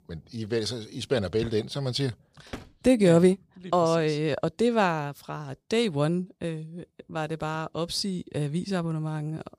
men I, I, spænder bælte ind, som man siger. Det gør vi. Og, øh, og, det var fra day one, øh, var det bare at opsige af og